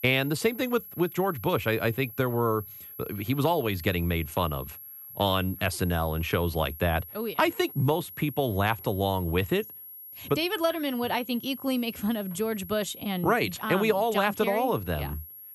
and the same thing with with george bush i, I think there were he was always getting made fun of on snl and shows like that oh, yeah. i think most people laughed along with it but, David Letterman would, I think, equally make fun of George Bush and right, um, and we all John laughed Terry. at all of them. Yeah.